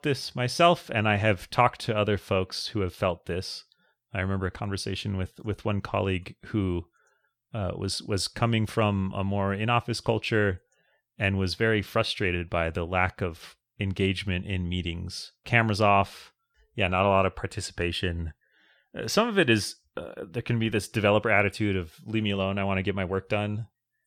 this myself and i have talked to other folks who have felt this i remember a conversation with with one colleague who uh, was was coming from a more in office culture and was very frustrated by the lack of engagement in meetings cameras off yeah not a lot of participation uh, some of it is uh, there can be this developer attitude of leave me alone i want to get my work done